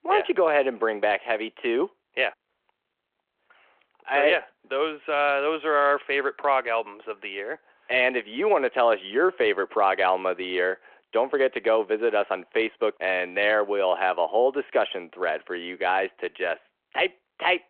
yeah. don't you go ahead and bring back heavy two? Yeah. So I- yeah, those uh, those are our favorite prog albums of the year. And if you want to tell us your favorite prog album of the year, don't forget to go visit us on Facebook and there we'll have a whole discussion thread for you guys to just type, type,